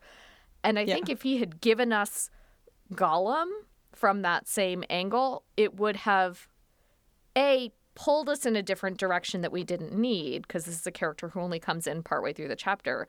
And I yeah. think if he had given us Gollum from that same angle, it would have A, pulled us in a different direction that we didn't need because this is a character who only comes in partway through the chapter,